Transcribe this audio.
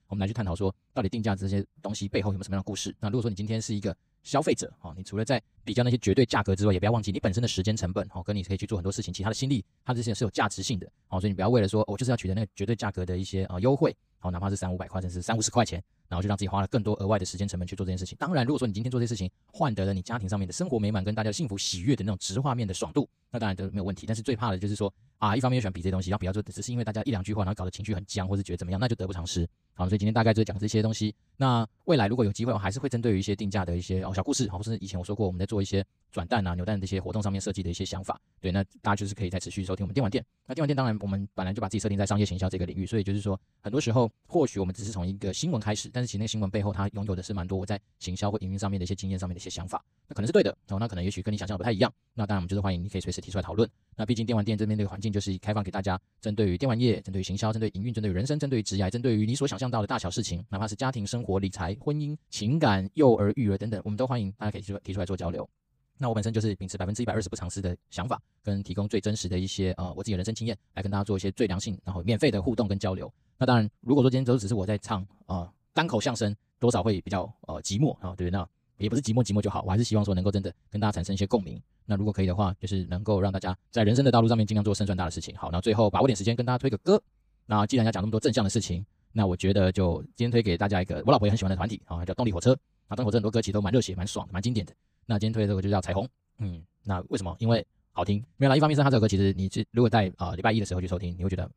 ，我们来去探讨说到底定价这些。东西背后有没有什么样的故事？那如果说你今天是一个消费者，哈，你除了在比较那些绝对价格之外，也不要忘记你本身的时间成本，哈，跟你可以去做很多事情，其他的心力，它的这些是有价值性的，好，所以你不要为了说我就是要取得那个绝对价格的一些啊优惠，好，哪怕是三五百块，甚至是三五十块钱，然后就让自己花了更多额外的时间成本去做这件事情。当然，如果说你今天做这些事情，换得了你家庭上面的生活美满跟大家的幸福喜悦的那种直画面的爽度，那当然都没有问题。但是最怕的就是说，啊，一方面又喜欢比这些东西，要比较就只是因为大家一两句话，然后搞得情绪很僵，或是觉得怎么样，那就得不偿失。好，所以今天大概就是讲这些东西。那未来如果有机会，我还是会针对于一些定价的一些哦小故事，好，或是以前我说过，我们在做一些。转蛋啊，扭蛋这些活动上面设计的一些想法，对，那大家就是可以再持续收听我们电玩店。那电玩店当然，我们本来就把自己设定在商业行销这个领域，所以就是说，很多时候或许我们只是从一个新闻开始，但是其实那个新闻背后，它拥有的是蛮多我在行销或营运上面的一些经验上面的一些想法。那可能是对的哦，那可能也许跟你想象的不太一样。那当然，我们就是欢迎你可以随时提出来讨论。那毕竟电玩店这边那个环境就是开放给大家，针对于电玩业，针对于行销，针对于营运，针对于人生，针对于职业，针对于你所想象到的大小事情，哪怕是家庭生活、理财、婚姻、情感、幼儿育儿等等，我们都欢迎大家可以提出提出来做交流。那我本身就是秉持百分之一百二十不尝试的想法，跟提供最真实的一些啊、呃，我自己的人生经验。来跟大家做一些最良性，然后免费的互动跟交流。那当然，如果说今天都只是我在唱啊、呃，单口相声，多少会比较呃寂寞啊、哦，对不对？那也不是寂寞，寂寞就好。我还是希望说能够真的跟大家产生一些共鸣。那如果可以的话，就是能够让大家在人生的道路上面尽量做胜算大的事情。好，然后最后把握点时间跟大家推个歌。那既然要讲这么多正向的事情。那我觉得就今天推给大家一个我老婆也很喜欢的团体啊、哦，叫动力火车啊。动力火车很多歌其实都蛮热血、蛮爽的、蛮经典的。那今天推的这个就叫《彩虹》，嗯，那为什么？因为好听。没有啦，一方面是它这首歌其实你去如果在啊、呃、礼拜一的时候去收听，你会觉得